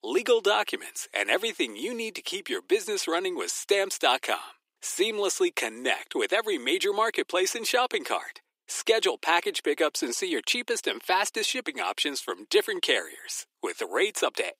legal documents, and everything you need to keep your business running with Stamps.com seamlessly connect with every major marketplace and shopping cart. Schedule package pickups and see your cheapest and fastest shipping options from different carriers. With rates up to